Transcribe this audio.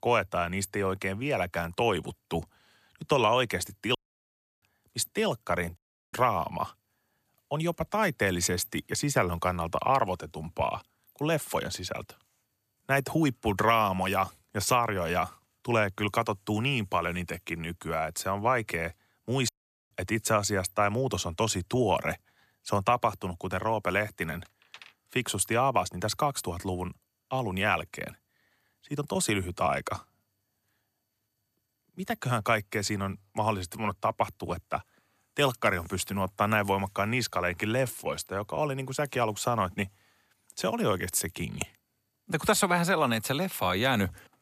koetaan ja niistä ei oikein vieläkään toivuttu. Nyt ollaan oikeasti tilanteessa, missä telkkariin tehty draama on jopa taiteellisesti ja sisällön kannalta arvotetumpaa kuin leffojen sisältö. Näitä huippudraamoja ja sarjoja tulee kyllä katsottua niin paljon itsekin nykyään, että se on vaikea muistaa, että itse asiassa tai muutos on tosi tuore – se on tapahtunut, kuten Roope Lehtinen fiksusti avasi, niin tässä 2000-luvun alun jälkeen. Siitä on tosi lyhyt aika. Mitäköhän kaikkea siinä on mahdollisesti voinut tapahtuu, että telkkari on pystynyt ottaa näin voimakkaan niskaleinkin leffoista, joka oli, niin kuin säkin aluksi sanoit, niin se oli oikeasti se kingi. No, kun tässä on vähän sellainen, että se leffa on jäänyt